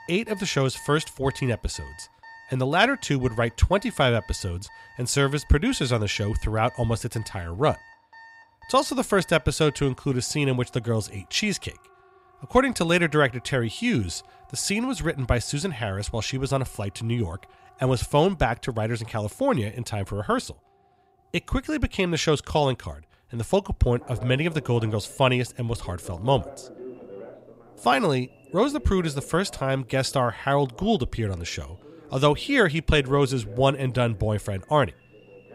eight of the show's first 14 episodes, and the latter two would write 25 episodes and serve as producers on the show throughout almost its entire run. It's also the first episode to include a scene in which the girls ate cheesecake. According to later director Terry Hughes, the scene was written by Susan Harris while she was on a flight to New York and was phoned back to writers in California in time for rehearsal. It quickly became the show's calling card and the focal point of many of the Golden Girls' funniest and most heartfelt moments. Finally, Rose the Prude is the first time guest star Harold Gould appeared on the show, although here he played Rose's one-and-done boyfriend, Arnie.